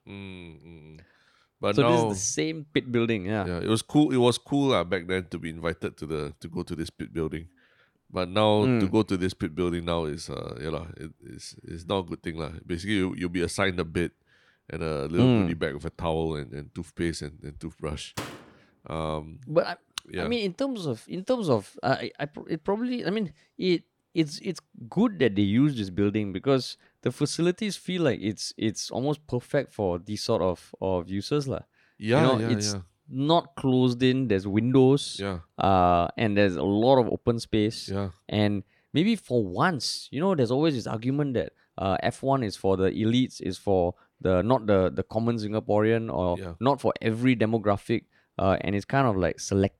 mm-hmm. But so, now, this is the same pit building yeah, yeah it was cool it was cooler uh, back then to be invited to the to go to this pit building but now mm. to go to this pit building now is uh you yeah know it, it's it's not a good thing like basically you, you'll be assigned a bit and a little booty mm. bag with a towel and, and toothpaste and, and toothbrush um but I, yeah. I mean in terms of in terms of uh, i, I pr- it probably i mean it it's, it's good that they use this building because the facilities feel like it's it's almost perfect for these sort of, of uses. Yeah, you know, yeah. It's yeah. not closed in. There's windows. Yeah. Uh, and there's a lot of open space. Yeah. And maybe for once, you know, there's always this argument that uh, F1 is for the elites, is for the, not the, the common Singaporean or yeah. not for every demographic. Uh, and it's kind of like